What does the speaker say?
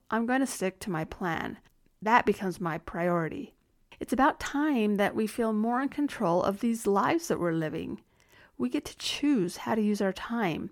I'm going to stick to my plan. That becomes my priority. It's about time that we feel more in control of these lives that we're living. We get to choose how to use our time.